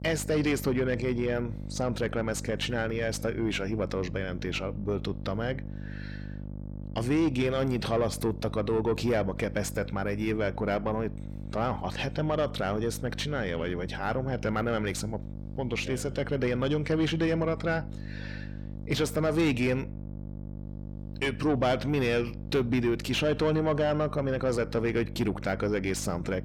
Ezt egyrészt, hogy őnek egy ilyen soundtrack lemez kell csinálnia, ezt a, ő is a hivatalos bejelentésből tudta meg. A végén annyit halasztottak a dolgok, hiába kepesztett már egy évvel korábban, hogy talán hat hete maradt rá, hogy ezt megcsinálja, vagy, vagy három hete, már nem emlékszem a pontos részletekre, de ilyen nagyon kevés ideje maradt rá. És aztán a végén ő próbált minél több időt kisajtolni magának, aminek az lett a vége, hogy kirúgták az egész